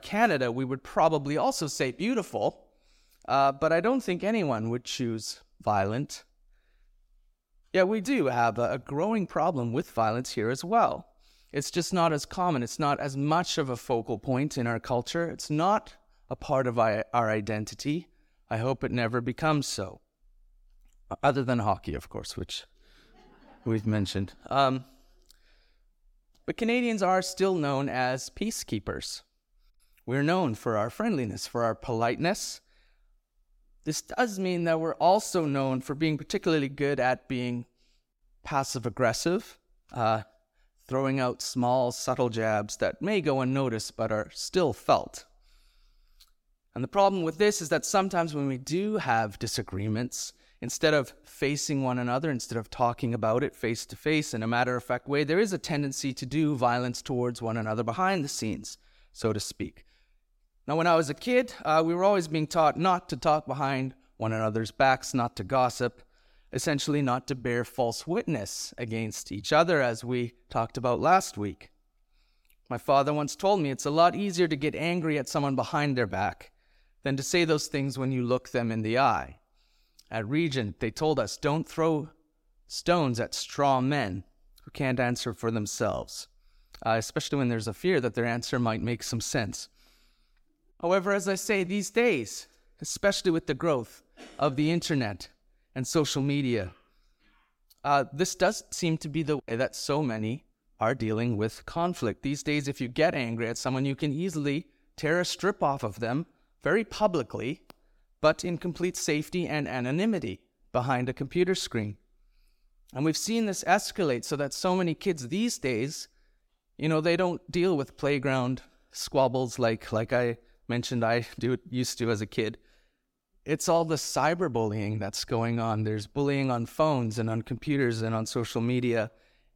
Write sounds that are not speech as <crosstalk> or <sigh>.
Canada, we would probably also say beautiful. Uh, but I don't think anyone would choose violent. Yeah, we do have a growing problem with violence here as well. It's just not as common. It's not as much of a focal point in our culture. It's not a part of our identity. I hope it never becomes so. Other than hockey, of course, which <laughs> we've mentioned. Um, but Canadians are still known as peacekeepers. We're known for our friendliness, for our politeness. This does mean that we're also known for being particularly good at being passive aggressive, uh, throwing out small, subtle jabs that may go unnoticed but are still felt. And the problem with this is that sometimes when we do have disagreements, instead of facing one another, instead of talking about it face to face in a matter of fact way, there is a tendency to do violence towards one another behind the scenes, so to speak. Now, when I was a kid, uh, we were always being taught not to talk behind one another's backs, not to gossip, essentially, not to bear false witness against each other, as we talked about last week. My father once told me it's a lot easier to get angry at someone behind their back than to say those things when you look them in the eye. At Regent, they told us don't throw stones at straw men who can't answer for themselves, uh, especially when there's a fear that their answer might make some sense. However, as I say, these days, especially with the growth of the internet and social media, uh, this does seem to be the way that so many are dealing with conflict. These days, if you get angry at someone, you can easily tear a strip off of them very publicly, but in complete safety and anonymity behind a computer screen. And we've seen this escalate so that so many kids these days, you know, they don't deal with playground squabbles like, like I Mentioned I do, used to as a kid. It's all the cyberbullying that's going on. There's bullying on phones and on computers and on social media.